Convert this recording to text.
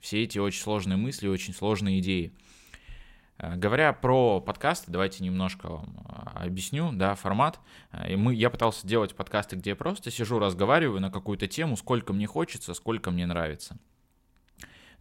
Все эти очень сложные мысли, очень сложные идеи. Говоря про подкасты, давайте немножко вам объясню, да, формат, и мы, я пытался делать подкасты, где я просто сижу, разговариваю на какую-то тему, сколько мне хочется, сколько мне нравится,